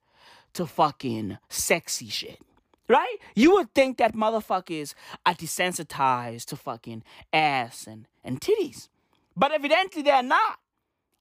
to fucking sexy shit. Right? You would think that motherfuckers are desensitized to fucking ass and, and titties. But evidently they're not.